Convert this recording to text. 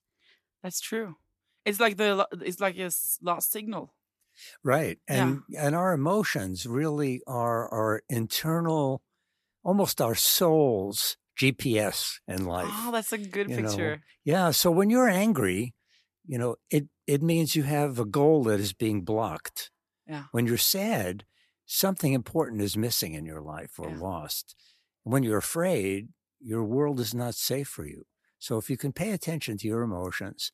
that's true it's like the it's like a lost signal right and yeah. and our emotions really are our internal almost our souls gps in life oh that's a good you picture know? yeah so when you're angry you know it it means you have a goal that is being blocked. Yeah. When you're sad, something important is missing in your life or yeah. lost. When you're afraid, your world is not safe for you. So, if you can pay attention to your emotions